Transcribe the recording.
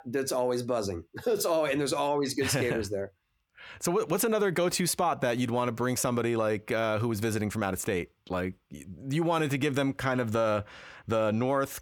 that's always buzzing. That's all and there's always good skaters there. so what what's another go to spot that you'd want to bring somebody like uh, who was visiting from out of state? Like you wanted to give them kind of the the North